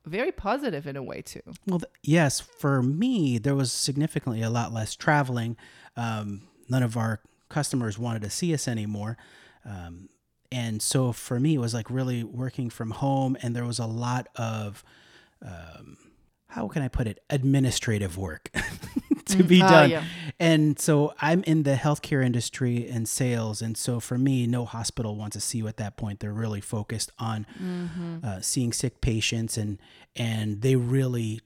very positive in a way too well th- yes for me there was significantly a lot less traveling um None of our customers wanted to see us anymore, um, and so for me it was like really working from home, and there was a lot of um, how can I put it administrative work to be done. Oh, yeah. And so I'm in the healthcare industry and in sales, and so for me, no hospital wants to see you at that point. They're really focused on mm-hmm. uh, seeing sick patients, and and they really